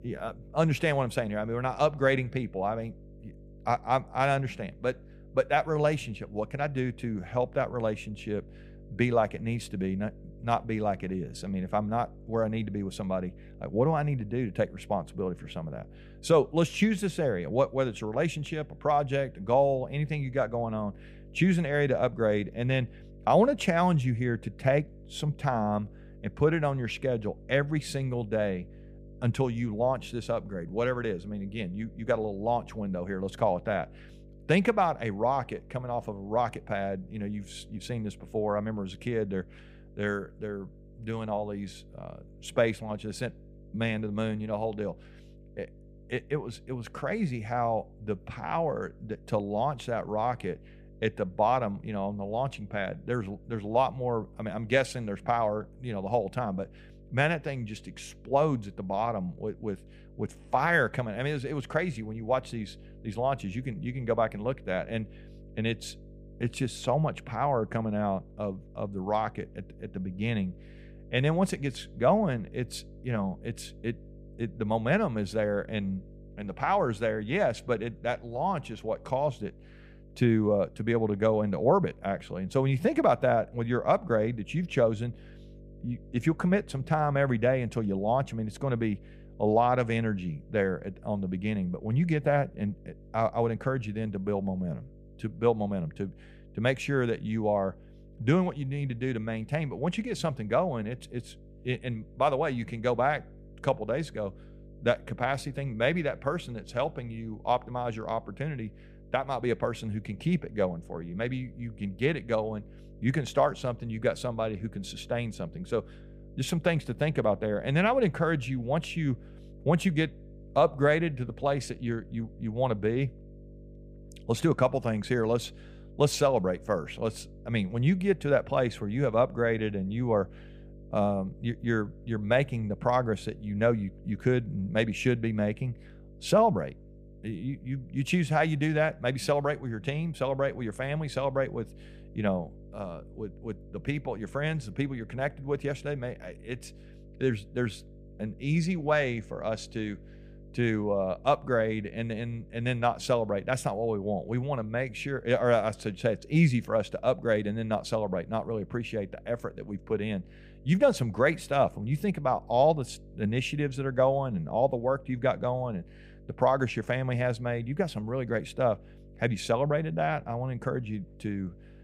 Yeah, I understand what I'm saying here. I mean, we're not upgrading people. I mean, I, I, I understand, but but that relationship. What can I do to help that relationship be like it needs to be, not not be like it is? I mean, if I'm not where I need to be with somebody, like what do I need to do to take responsibility for some of that? So let's choose this area. What whether it's a relationship, a project, a goal, anything you got going on? Choose an area to upgrade, and then. I want to challenge you here to take some time and put it on your schedule every single day until you launch this upgrade, whatever it is. I mean, again, you you got a little launch window here. Let's call it that. Think about a rocket coming off of a rocket pad. You know, you've you've seen this before. I remember as a kid, they're they're they're doing all these uh, space launches. They sent man to the moon. You know, whole deal. It, it, it was it was crazy how the power that, to launch that rocket at the bottom you know on the launching pad there's there's a lot more i mean i'm guessing there's power you know the whole time but man that thing just explodes at the bottom with with with fire coming i mean it was, it was crazy when you watch these these launches you can you can go back and look at that and and it's it's just so much power coming out of of the rocket at, at the beginning and then once it gets going it's you know it's it it the momentum is there and and the power is there yes but it that launch is what caused it to, uh, to be able to go into orbit, actually, and so when you think about that, with your upgrade that you've chosen, you, if you'll commit some time every day until you launch, I mean, it's going to be a lot of energy there at, on the beginning. But when you get that, and I, I would encourage you then to build momentum, to build momentum, to to make sure that you are doing what you need to do to maintain. But once you get something going, it's it's. It, and by the way, you can go back a couple of days ago. That capacity thing, maybe that person that's helping you optimize your opportunity. That might be a person who can keep it going for you. Maybe you, you can get it going. You can start something. You've got somebody who can sustain something. So there's some things to think about there. And then I would encourage you once you, once you get upgraded to the place that you're, you, you want to be, let's do a couple things here. Let's let's celebrate first. Let's, I mean, when you get to that place where you have upgraded and you are um, you're, you're you're making the progress that you know you you could and maybe should be making, celebrate. You, you you choose how you do that maybe celebrate with your team celebrate with your family celebrate with you know uh, with, with the people your friends the people you're connected with yesterday may it's there's there's an easy way for us to to, uh, upgrade and, then and, and then not celebrate. That's not what we want. We want to make sure, or I should say it's easy for us to upgrade and then not celebrate, not really appreciate the effort that we've put in. You've done some great stuff. When you think about all the s- initiatives that are going and all the work you've got going and the progress your family has made, you've got some really great stuff. Have you celebrated that? I want to encourage you to,